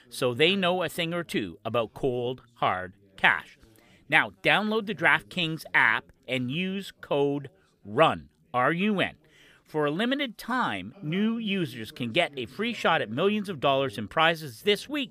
so they know a thing or two about cold, hard cash. Now, download the DraftKings app and use code RUN. R U N. For a limited time, new users can get a free shot at millions of dollars in prizes this